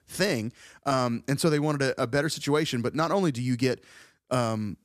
thing, um, and so they wanted a, a better situation, but not only do you get um